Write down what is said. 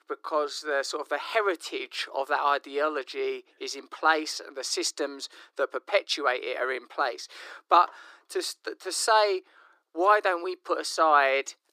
because the sort of the heritage of that ideology is in place and the systems that perpetuate it are in place. But to st- to say, why don't we put aside?